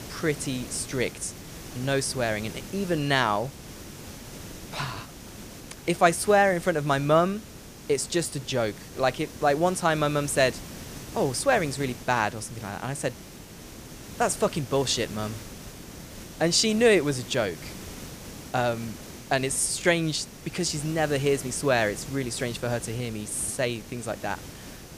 pretty strict, no swearing, and even now,, if I swear in front of my mum, it's just a joke. Like if, like one time my mum said, "Oh, swearing's really bad or something like that." and I said that's fucking bullshit mum and she knew it was a joke um, and it's strange because she's never hears me swear it's really strange for her to hear me say things like that